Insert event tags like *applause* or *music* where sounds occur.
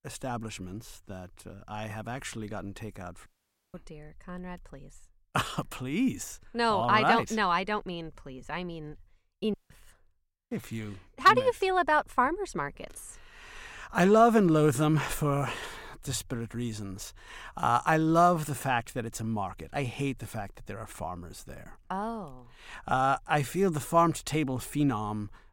establishments that uh, i have actually gotten takeout from. dear conrad please *laughs* please no All i right. don't no i don't mean please i mean enough if you. how met. do you feel about farmers markets i love and loathe them for. The spirit reasons. Uh, I love the fact that it's a market. I hate the fact that there are farmers there. Oh. Uh, I feel the farm-to-table phenom uh,